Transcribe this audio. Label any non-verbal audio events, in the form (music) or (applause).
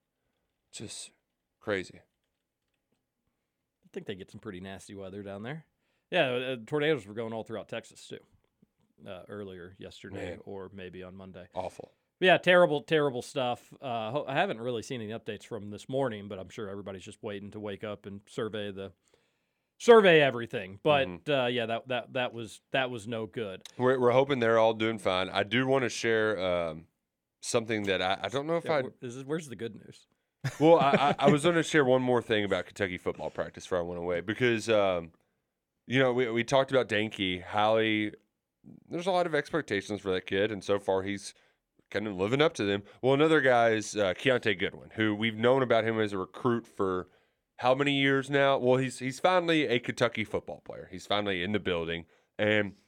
just crazy think they get some pretty nasty weather down there yeah uh, tornadoes were going all throughout Texas too uh earlier yesterday yeah. or maybe on Monday awful but yeah terrible terrible stuff uh ho- I haven't really seen any updates from this morning but I'm sure everybody's just waiting to wake up and survey the survey everything but mm-hmm. uh yeah that that that was that was no good we're, we're hoping they're all doing fine I do want to share um something that I, I don't know if I yeah, is where's the good news (laughs) well, I, I, I was going to share one more thing about Kentucky football practice before I went away because, um, you know, we, we talked about Danke, Howie. There's a lot of expectations for that kid, and so far he's kind of living up to them. Well, another guy is uh, Keontae Goodwin, who we've known about him as a recruit for how many years now? Well, he's, he's finally a Kentucky football player, he's finally in the building, and